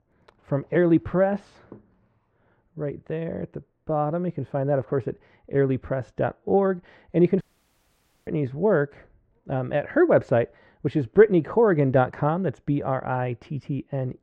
from Early Press, right there at the bottom you can find that of course at airlypress.org and you can Brittany's work um, at her website which is com. that's